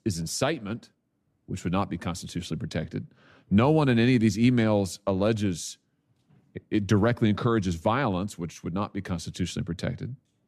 is incitement, which would not be constitutionally protected. No one in any of these emails alleges. It directly encourages violence, which would not be constitutionally protected.